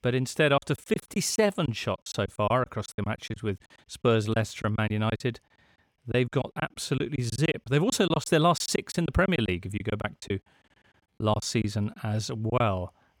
but instead, after 57 shots so far across the matches with spurs, leicester and man united, they've got absolutely zip. they've also lost their last six in the premier league, if you go back to last season as well.